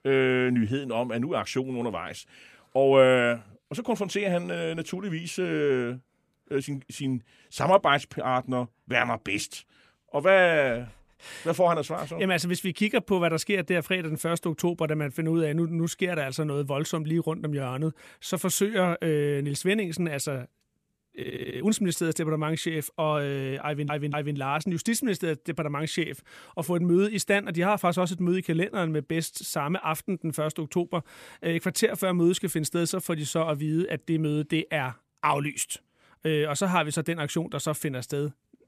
nyheden om, at nu er aktionen undervejs. Og, uh, og så konfronterer han uh, naturligvis. Uh, sin, sin samarbejdspartner værner bedst. Og hvad... Hvad får han at svare så? Jamen altså, hvis vi kigger på, hvad der sker der fredag den 1. oktober, da man finder ud af, at nu, nu sker der altså noget voldsomt lige rundt om hjørnet, så forsøger øh, Nils Vendingsen, altså øh, departementchef, og Eivind øh, Larsen, Justitsministeriets departementchef, at få et møde i stand. Og de har faktisk også et møde i kalenderen med bedst samme aften den 1. oktober. Øh, et kvarter før mødet skal finde sted, så får de så at vide, at det møde det er aflyst. Og så har vi så den aktion, der så finder sted